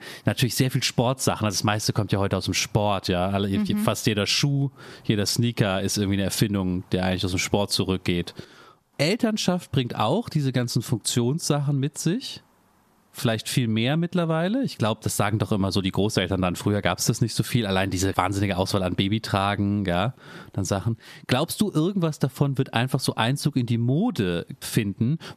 natürlich sehr viel Sportsachen. Also, das meiste kommt ja heute aus dem Sport. ja. Alle, mhm. Fast jeder Schuh, jeder Sneaker ist irgendwie eine Erfindung, der eigentlich aus dem Sport zurückgeht. Elternschaft bringt auch diese ganzen Funktionssachen mit sich vielleicht viel mehr mittlerweile ich glaube das sagen doch immer so die Großeltern dann früher gab es das nicht so viel allein diese wahnsinnige Auswahl an Babytragen ja dann Sachen glaubst du irgendwas davon wird einfach so Einzug in die Mode finden